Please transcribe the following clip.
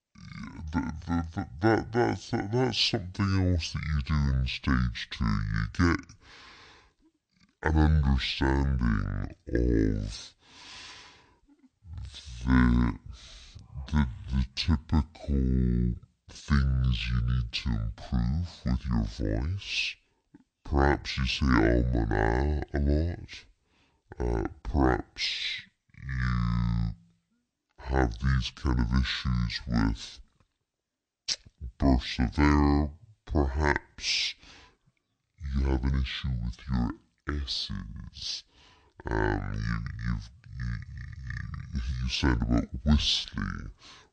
that's, that, that's something else that you do in stage two you get an understanding of the the, the typical things you need to improve with your voice perhaps you say oh, man, ah a lot uh, perhaps you have these kind of issues with bursts of air? Perhaps you have an issue with your s's. Um, you you've, you you you sound about whistly